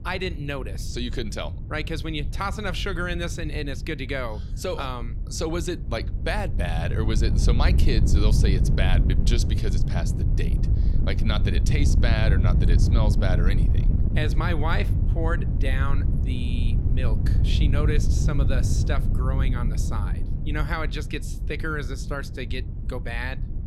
i didn't notice so you couldn't tell right because when you toss enough sugar in this and, and it's good to go so um so was it like bad bad or was it so my kids they'll say it's bad just because it's past the date like not that it tastes bad or not that it smells bad or anything. as my wife poured down the milk she noticed some of the stuff growing on the side you know how it just gets thicker as it starts to get go bad